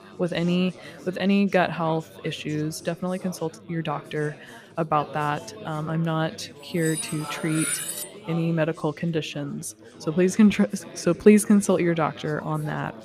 with any with any gut health issues definitely consult your doctor about that. Um, I'm not here to treat any medical conditions so please contr- so please consult your doctor on that